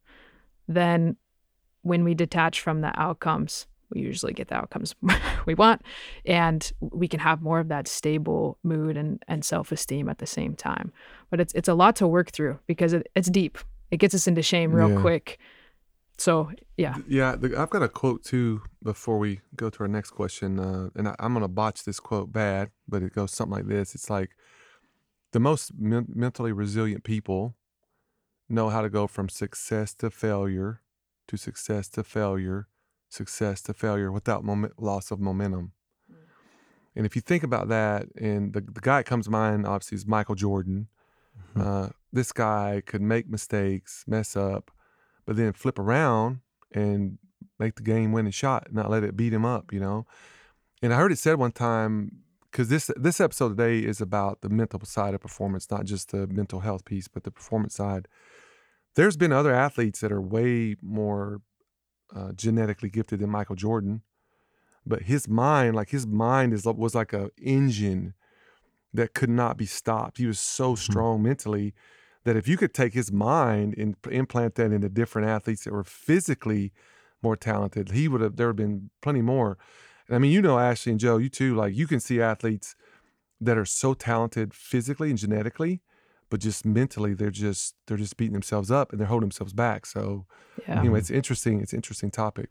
then when we detach from the outcomes we usually get the outcomes we want, and we can have more of that stable mood and, and self esteem at the same time. But it's, it's a lot to work through because it, it's deep. It gets us into shame real yeah. quick. So, yeah. Yeah. I've got a quote too before we go to our next question. Uh, and I, I'm going to botch this quote bad, but it goes something like this It's like the most men- mentally resilient people know how to go from success to failure to success to failure success to failure without mom- loss of momentum mm-hmm. and if you think about that and the, the guy that comes to mind obviously is michael jordan mm-hmm. uh, this guy could make mistakes mess up but then flip around and make the game-winning shot not let it beat him up you know and i heard it said one time because this this episode today is about the mental side of performance not just the mental health piece but the performance side there's been other athletes that are way more uh, genetically gifted than Michael Jordan, but his mind, like his mind, is was like a engine that could not be stopped. He was so strong mm-hmm. mentally that if you could take his mind and implant that into different athletes that were physically more talented, he would have there would have been plenty more. And I mean, you know, Ashley and Joe, you too, like you can see athletes that are so talented physically and genetically but just mentally they're just they're just beating themselves up and they're holding themselves back so yeah anyway, it's interesting it's an interesting topic